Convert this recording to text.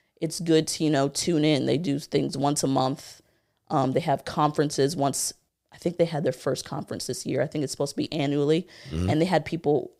it's good to, you know, tune in. They do things once a month, um, they have conferences once. I think they had their first conference this year. I think it's supposed to be annually mm-hmm. and they had people